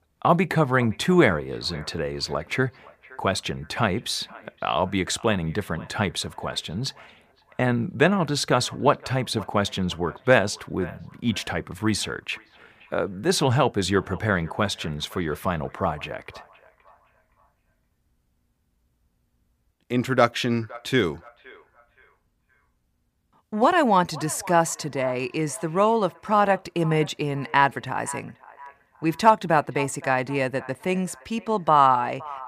I'll be covering two areas in today's lecture. Question types. I'll be explaining different types of questions. And then I'll discuss what types of questions work best with each type of research. Uh, this will help as you're preparing questions for your final project. Introduction 2 What I want to discuss today is the role of product image in advertising. We've talked about the basic idea that the things people buy